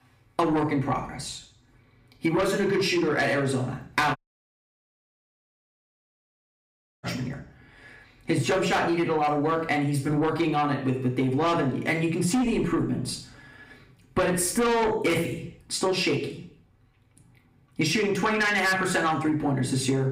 a work in progress he wasn't a good shooter at arizona at all freshman year his jump shot needed a lot of work and he's been working on it with, with dave love and, and you can see the improvements but it's still iffy still shaky he's shooting 29.5% on three-pointers this year